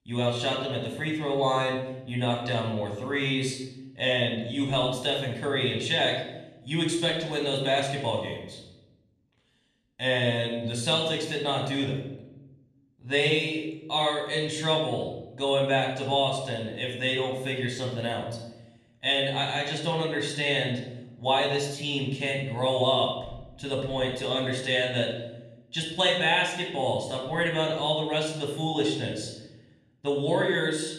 you outshot them at the free throw line, you knocked down more threes, and you held Stephen Curry in check. You expect to win those basketball games. And the Celtics did not do that. They are in trouble going back to Boston if they don't figure something out. And I, I just don't understand why this team can't grow up to the point to understand that. Just play basketball. Stop worrying about all the rest of the foolishness. The Warriors